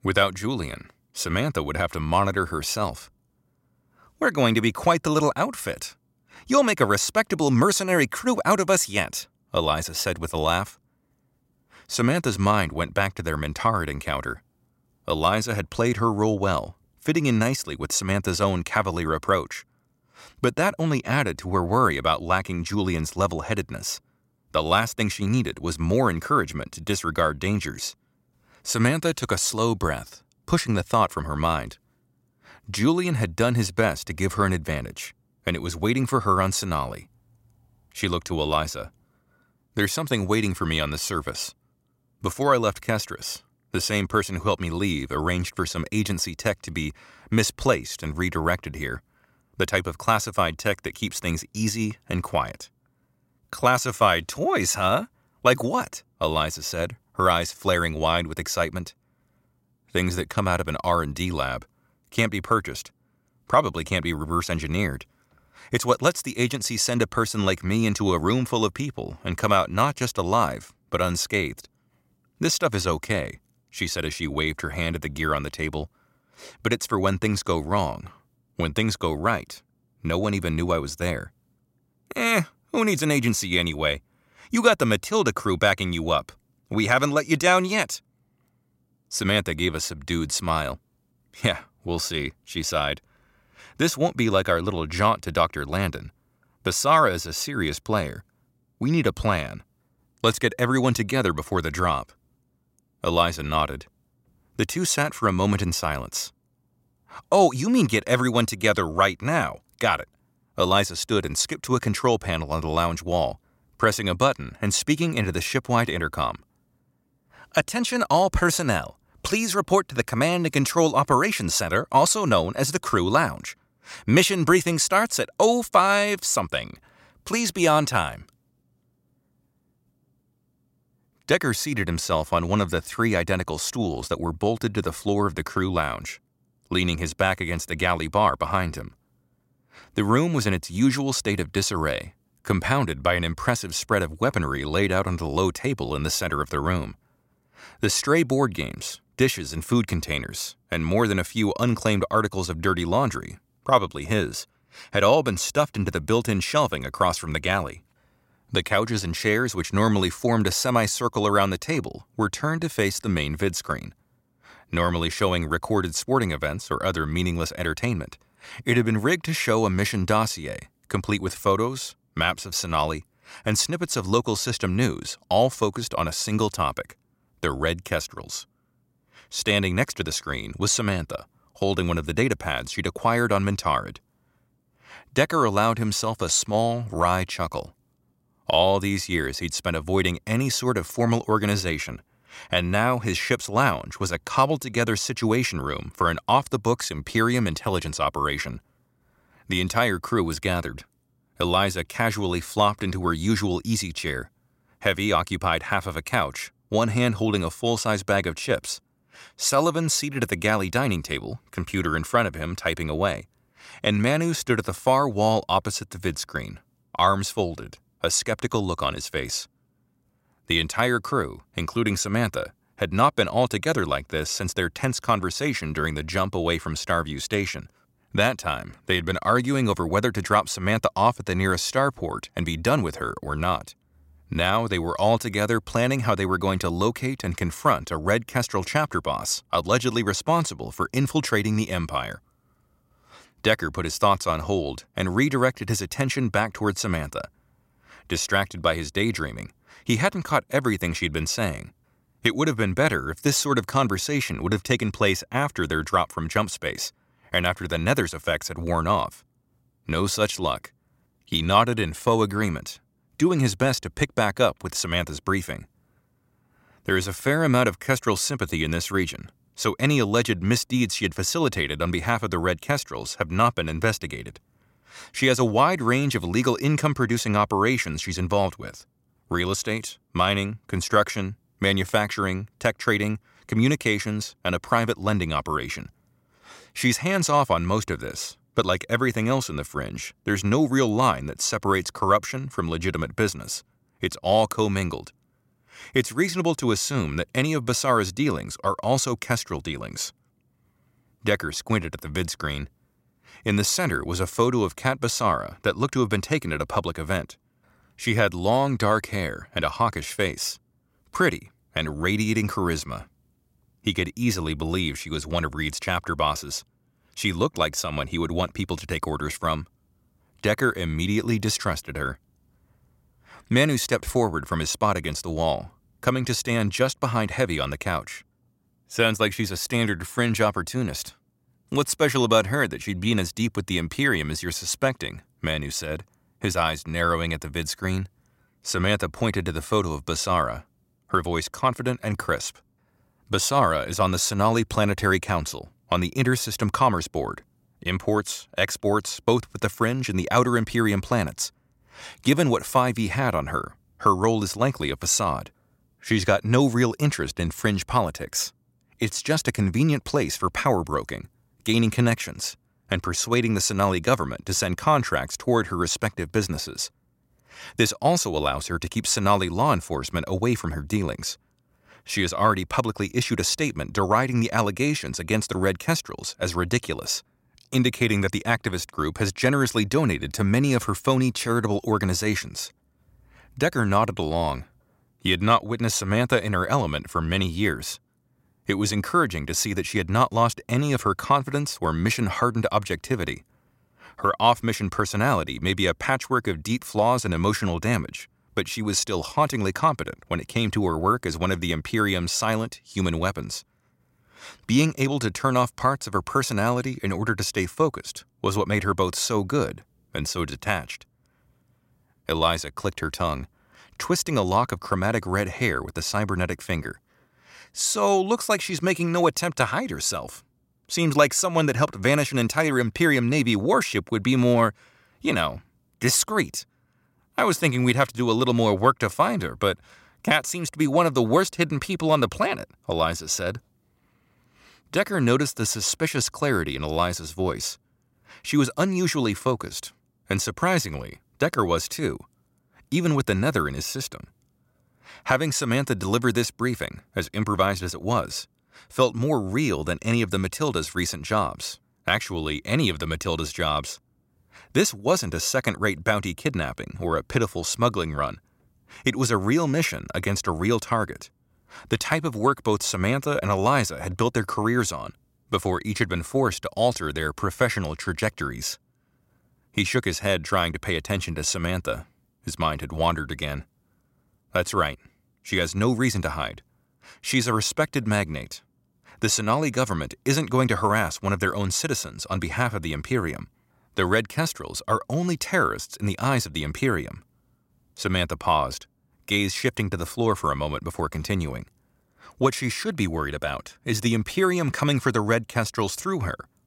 Without Julian, Samantha would have to monitor herself. We're going to be quite the little outfit. You'll make a respectable mercenary crew out of us yet, Eliza said with a laugh. Samantha's mind went back to their Mentarid encounter. Eliza had played her role well, fitting in nicely with Samantha's own cavalier approach. But that only added to her worry about lacking Julian's level headedness. The last thing she needed was more encouragement to disregard dangers. Samantha took a slow breath, pushing the thought from her mind. Julian had done his best to give her an advantage, and it was waiting for her on Sonali. She looked to Eliza There's something waiting for me on the surface. Before I left Kestris, the same person who helped me leave arranged for some agency tech to be misplaced and redirected here—the type of classified tech that keeps things easy and quiet. Classified toys, huh? Like what? Eliza said, her eyes flaring wide with excitement. Things that come out of an R&D lab can't be purchased, probably can't be reverse engineered. It's what lets the agency send a person like me into a room full of people and come out not just alive but unscathed. This stuff is okay, she said as she waved her hand at the gear on the table. But it's for when things go wrong. When things go right, no one even knew I was there. Eh, who needs an agency anyway? You got the Matilda crew backing you up. We haven't let you down yet. Samantha gave a subdued smile. Yeah, we'll see, she sighed. This won't be like our little jaunt to Dr. Landon. Basara is a serious player. We need a plan. Let's get everyone together before the drop. Eliza nodded. The two sat for a moment in silence. "Oh, you mean get everyone together right now. Got it." Eliza stood and skipped to a control panel on the lounge wall, pressing a button and speaking into the shipwide intercom. "Attention all personnel, please report to the command and control operations center, also known as the crew lounge. Mission briefing starts at 05 something. Please be on time." Decker seated himself on one of the three identical stools that were bolted to the floor of the crew lounge, leaning his back against the galley bar behind him. The room was in its usual state of disarray, compounded by an impressive spread of weaponry laid out on the low table in the center of the room. The stray board games, dishes and food containers, and more than a few unclaimed articles of dirty laundry, probably his, had all been stuffed into the built in shelving across from the galley. The couches and chairs, which normally formed a semicircle around the table, were turned to face the main vidscreen. Normally showing recorded sporting events or other meaningless entertainment, it had been rigged to show a mission dossier, complete with photos, maps of Sonali, and snippets of local system news, all focused on a single topic the Red Kestrels. Standing next to the screen was Samantha, holding one of the data pads she'd acquired on Mintarid. Decker allowed himself a small, wry chuckle. All these years he'd spent avoiding any sort of formal organization, and now his ship's lounge was a cobbled together situation room for an off the books Imperium intelligence operation. The entire crew was gathered. Eliza casually flopped into her usual easy chair. Heavy occupied half of a couch, one hand holding a full size bag of chips. Sullivan seated at the galley dining table, computer in front of him, typing away. And Manu stood at the far wall opposite the vidscreen, arms folded. A skeptical look on his face. The entire crew, including Samantha, had not been altogether like this since their tense conversation during the jump away from Starview Station. That time, they had been arguing over whether to drop Samantha off at the nearest starport and be done with her or not. Now, they were all together planning how they were going to locate and confront a Red Kestrel chapter boss, allegedly responsible for infiltrating the Empire. Decker put his thoughts on hold and redirected his attention back towards Samantha. Distracted by his daydreaming, he hadn't caught everything she'd been saying. It would have been better if this sort of conversation would have taken place after their drop from Jump Space, and after the Nether's effects had worn off. No such luck. He nodded in faux agreement, doing his best to pick back up with Samantha's briefing. There is a fair amount of Kestrel sympathy in this region, so any alleged misdeeds she had facilitated on behalf of the Red Kestrels have not been investigated. She has a wide range of legal income producing operations she's involved with real estate, mining, construction, manufacturing, tech trading, communications, and a private lending operation. She's hands off on most of this, but like everything else in the fringe, there's no real line that separates corruption from legitimate business. It's all commingled. It's reasonable to assume that any of Basara's dealings are also kestrel dealings. Decker squinted at the vid screen, in the center was a photo of kat basara that looked to have been taken at a public event she had long dark hair and a hawkish face pretty and radiating charisma he could easily believe she was one of reed's chapter bosses she looked like someone he would want people to take orders from decker immediately distrusted her manu stepped forward from his spot against the wall coming to stand just behind heavy on the couch sounds like she's a standard fringe opportunist What's special about her that she'd been as deep with the Imperium as you're suspecting? Manu said, his eyes narrowing at the vidscreen. Samantha pointed to the photo of Basara, her voice confident and crisp. Basara is on the Sonali Planetary Council, on the Inter-System Commerce Board. Imports, exports, both with the Fringe and the Outer Imperium planets. Given what 5e had on her, her role is likely a facade. She's got no real interest in fringe politics. It's just a convenient place for power-broking. Gaining connections, and persuading the Sonali government to send contracts toward her respective businesses. This also allows her to keep Sonali law enforcement away from her dealings. She has already publicly issued a statement deriding the allegations against the Red Kestrels as ridiculous, indicating that the activist group has generously donated to many of her phony charitable organizations. Decker nodded along. He had not witnessed Samantha in her element for many years. It was encouraging to see that she had not lost any of her confidence or mission hardened objectivity. Her off mission personality may be a patchwork of deep flaws and emotional damage, but she was still hauntingly competent when it came to her work as one of the Imperium's silent human weapons. Being able to turn off parts of her personality in order to stay focused was what made her both so good and so detached. Eliza clicked her tongue, twisting a lock of chromatic red hair with the cybernetic finger. So, looks like she's making no attempt to hide herself. Seems like someone that helped vanish an entire Imperium Navy warship would be more, you know, discreet. I was thinking we'd have to do a little more work to find her, but Kat seems to be one of the worst hidden people on the planet, Eliza said. Decker noticed the suspicious clarity in Eliza's voice. She was unusually focused, and surprisingly, Decker was too, even with the nether in his system. Having Samantha deliver this briefing, as improvised as it was, felt more real than any of the Matilda's recent jobs. Actually, any of the Matilda's jobs. This wasn't a second rate bounty kidnapping or a pitiful smuggling run. It was a real mission against a real target. The type of work both Samantha and Eliza had built their careers on before each had been forced to alter their professional trajectories. He shook his head trying to pay attention to Samantha. His mind had wandered again. That's right. She has no reason to hide. She's a respected magnate. The Sonali government isn't going to harass one of their own citizens on behalf of the Imperium. The Red Kestrels are only terrorists in the eyes of the Imperium. Samantha paused, gaze shifting to the floor for a moment before continuing. What she should be worried about is the Imperium coming for the Red Kestrels through her,